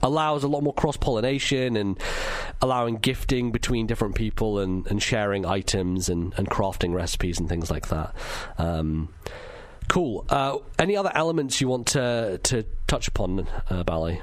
allows a lot more cross pollination and allowing gifting between different people and, and sharing items and, and crafting recipes and things like that. Um cool. Uh any other elements you want to to touch upon, uh Bali?